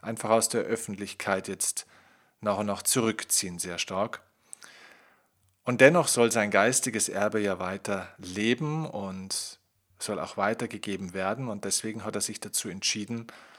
einfach aus der Öffentlichkeit jetzt nach und nach zurückziehen, sehr stark. Und dennoch soll sein geistiges Erbe ja weiter leben und soll auch weitergegeben werden. Und deswegen hat er sich dazu entschieden,